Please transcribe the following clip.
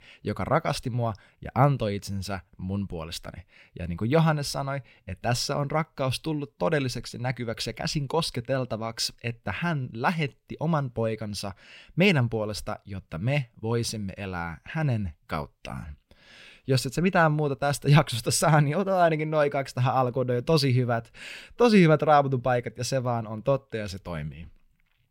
joka rakasti mua ja antoi itsensä mun puolestani. Ja niin kuin Johannes sanoi, että tässä on rakkaus tullut todelliseksi näkyväksi ja käsin kosketeltavaksi, että hän lähetti oman poikansa meidän puolesta, jotta me voisimme elää hänen kauttaan jos et sä mitään muuta tästä jaksosta saa, niin ota ainakin noin kaksi tähän alkuun, ne no, tosi hyvät, tosi hyvät ja se vaan on totta ja se toimii.